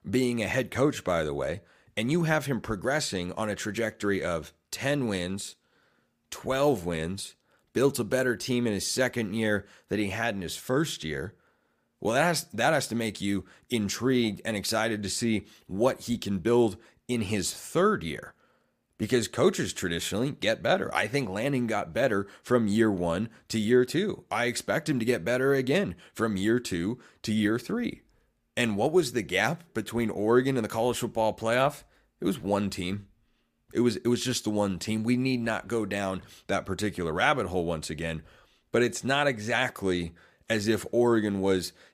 being a head coach, by the way, and you have him progressing on a trajectory of 10 wins, 12 wins, built a better team in his second year than he had in his first year, well, that has, that has to make you intrigued and excited to see what he can build in his third year because coaches traditionally get better. I think Lanning got better from year 1 to year 2. I expect him to get better again from year 2 to year 3. And what was the gap between Oregon and the college football playoff? It was one team. It was it was just the one team. We need not go down that particular rabbit hole once again, but it's not exactly as if Oregon was,